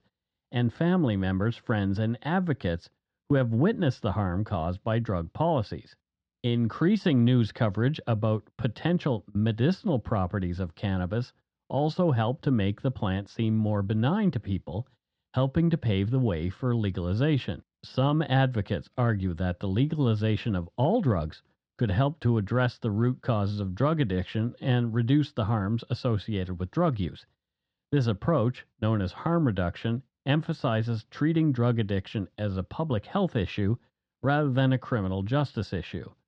and family members, friends, and advocates. Have witnessed the harm caused by drug policies. Increasing news coverage about potential medicinal properties of cannabis also helped to make the plant seem more benign to people, helping to pave the way for legalization. Some advocates argue that the legalization of all drugs could help to address the root causes of drug addiction and reduce the harms associated with drug use. This approach, known as harm reduction, Emphasizes treating drug addiction as a public health issue rather than a criminal justice issue.